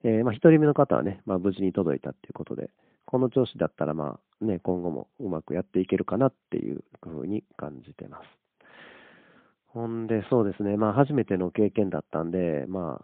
えーまあ、1人目の方は、ねまあ、無事に届いたっていうことでこの調子だったらまあ、ね、今後もうまくやっていけるかなっていうふうに感じてますほんでそうですね、まあ、初めての経験だったんで、まあ